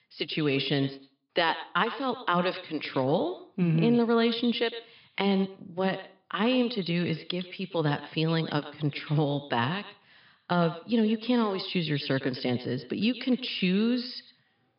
situations that I felt out of control mm-hmm. in the relationship and what i aim to do is give people that feeling of control back of you know you can't always choose your circumstances but you can choose